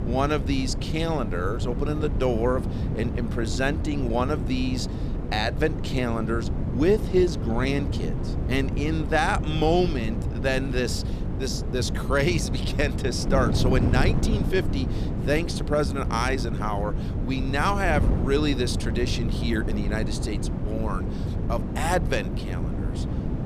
one of these calendars, opening the door of and, and presenting one of these Advent calendars with his grandkids. And in that moment, then this, this this craze began to start. So in 1950, thanks to President Eisenhower, we now have really this tradition here in the United States born. Of Advent calendars.